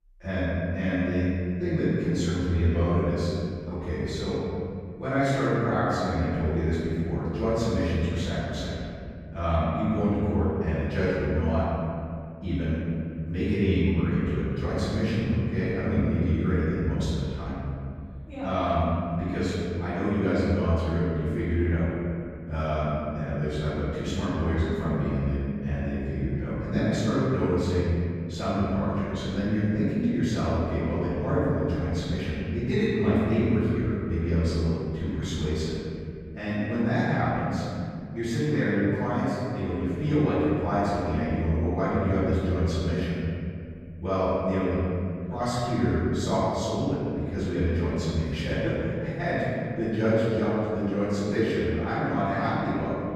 and the thing that concerns me about it is okay, so. When I started practicing, and I told you this before, joint submissions were sacrosanct. Um, you'd go into court, and a judge would not even make any inquiry into it. Joint submission, okay? I don't even need to hear anything most of the time, yeah, um, because I know you guys have gone through it and you figured it out. Um, you know, I've got two smart lawyers in front of me, and they and they've figured it out. And then I started noticing. Some departures. And then you're thinking to yourself, okay, well, they departed from the joint submission. They did it in my favor here. Maybe I was a little too persuasive. And when that happens, you're sitting there and your clients, you know, you feel like your client's looking at you going, well, why did you have this joint submission? Well, you know, the prosecutor soft sold it because we had a joint submission and the judge jumped the joint submission. And I'm not happy about it.